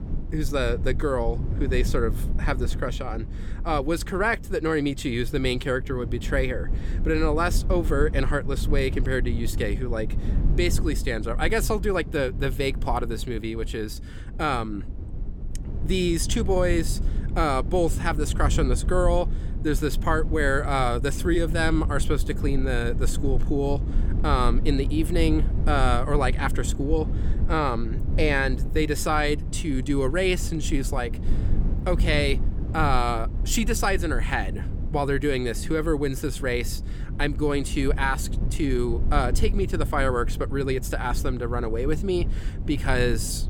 who's the, the girl who they sort of have this crush on, uh, was correct that Norimichi, who's the main character, would betray her. But in a less overt and heartless way compared to Yusuke, who, like, basically stands up. I guess I'll do, like, the, the vague plot of this movie, which is, um... These two boys, uh, both have this crush on this girl. There's this part where uh, the three of them are supposed to clean the the school pool um, in the evening, uh, or like after school, um, and they decide to do a race. And she's like, "Okay." Uh, she decides in her head while they're doing this, whoever wins this race, I'm going to ask to uh, take me to the fireworks. But really, it's to ask them to run away with me because.